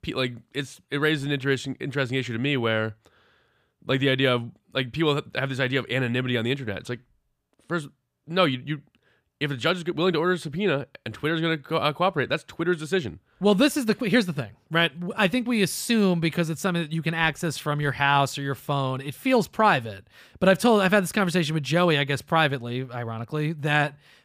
like it's it raises an interesting interesting issue to me where like the idea of like people have this idea of anonymity on the internet it's like first no you you if the judge is willing to order a subpoena and Twitter is going to co- cooperate, that's Twitter's decision. Well, this is the here's the thing, right? I think we assume because it's something that you can access from your house or your phone, it feels private. But I've told I've had this conversation with Joey, I guess privately, ironically, that